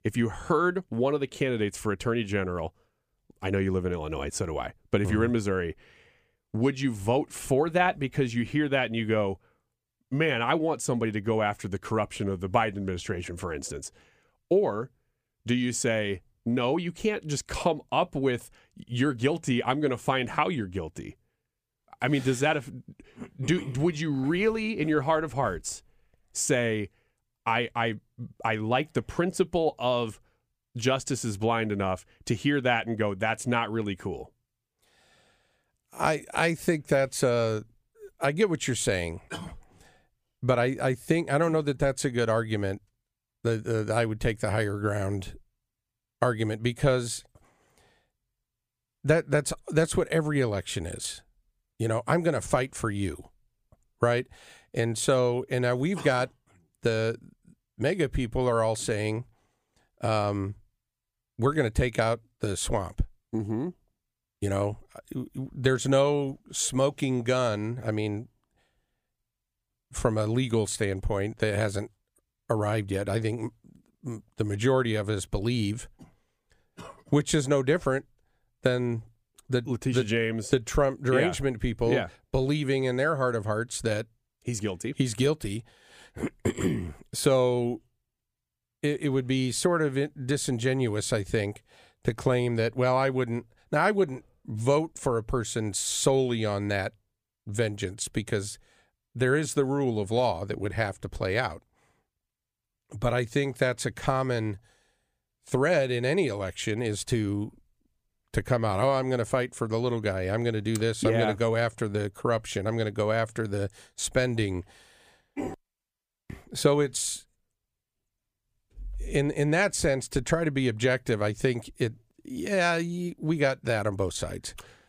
if you heard one of the candidates for attorney general, I know you live in Illinois, so do I, but if mm-hmm. you're in Missouri, would you vote for that because you hear that and you go, man, I want somebody to go after the corruption of the Biden administration, for instance? Or do you say, no, you can't just come up with, you're guilty, I'm going to find how you're guilty. I mean does that do would you really in your heart of hearts say I I I like the principle of justice is blind enough to hear that and go that's not really cool I I think that's a I get what you're saying but I, I think I don't know that that's a good argument that I would take the higher ground argument because that that's that's what every election is you know, I'm going to fight for you. Right. And so, and now we've got the mega people are all saying, um, we're going to take out the swamp. Mm-hmm. You know, there's no smoking gun. I mean, from a legal standpoint that hasn't arrived yet. I think the majority of us believe, which is no different than. The, Letitia the james the trump derangement yeah. people yeah. believing in their heart of hearts that he's guilty he's guilty so it, it would be sort of disingenuous i think to claim that well i wouldn't now i wouldn't vote for a person solely on that vengeance because there is the rule of law that would have to play out but i think that's a common thread in any election is to to come out, oh, I'm going to fight for the little guy. I'm going to do this. Yeah. I'm going to go after the corruption. I'm going to go after the spending. So it's in in that sense to try to be objective. I think it, yeah, we got that on both sides. I